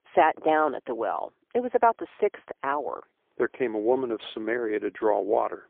sat down at the well. It was about the sixth hour. There came a woman of Samaria to draw water.